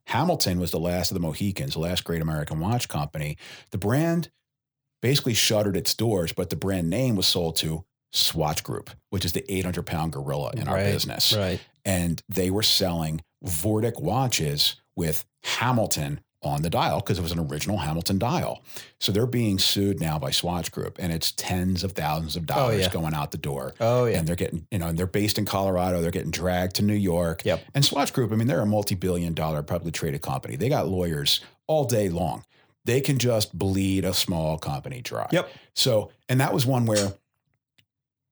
Hamilton was the last of the Mohicans, the last great American watch company. The brand basically shuttered its doors, but the brand name was sold to Swatch Group, which is the 800 pound gorilla in right, our business. Right. And they were selling Vortic watches with Hamilton. On the dial because it was an original Hamilton dial, so they're being sued now by Swatch Group, and it's tens of thousands of dollars oh, yeah. going out the door. Oh yeah, and they're getting you know, and they're based in Colorado. They're getting dragged to New York. Yep. And Swatch Group, I mean, they're a multi-billion-dollar publicly traded company. They got lawyers all day long. They can just bleed a small company dry. Yep. So, and that was one where